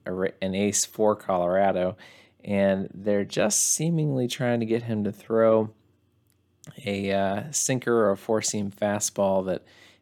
a, an ace for Colorado, and they're just seemingly trying to get him to throw a uh, sinker or a four seam fastball that